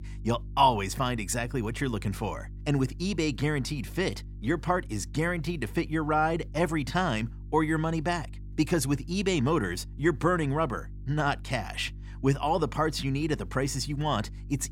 you'll always find exactly what you're looking for. And with eBay Guaranteed Fit, your part is guaranteed to fit your ride every time or your money back. Because with eBay Motors, you're burning rubber, not cash. With all the parts you need at the prices you want, it's